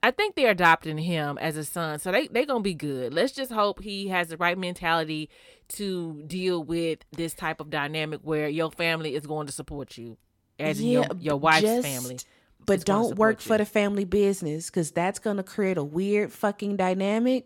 think i think they're adopting him as a son so they they're gonna be good let's just hope he has the right mentality to deal with this type of dynamic where your family is going to support you as yeah, your your wife's just... family but it's don't work you. for the family business because that's going to create a weird fucking dynamic.